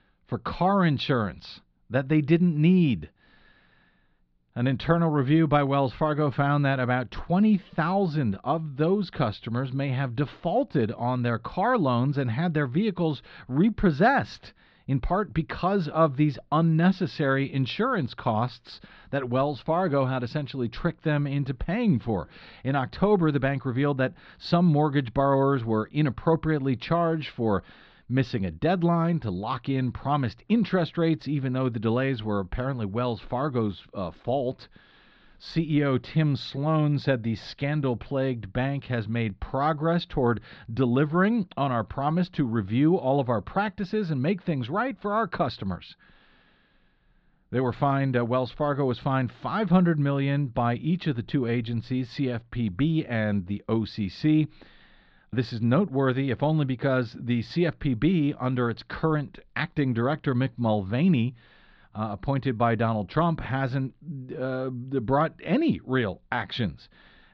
for car insurance that they didn't need. An internal review by Wells Fargo found that about 20,000 of those customers may have defaulted on their car loans and had their vehicles repossessed, in part because of these unnecessary insurance costs that Wells Fargo had essentially tricked them into paying for. In October, the bank revealed that some mortgage borrowers were inappropriately charged for. Missing a deadline to lock in promised interest rates, even though the delays were apparently Wells Fargo's uh, fault. CEO Tim Sloan said the scandal plagued bank has made progress toward delivering on our promise to review all of our practices and make things right for our customers. They were fined, uh, Wells Fargo was fined $500 million by each of the two agencies, CFPB and the OCC. This is noteworthy, if only because the CFPB, under its current acting director, Mick Mulvaney, uh, appointed by Donald Trump, hasn't uh, brought any real actions.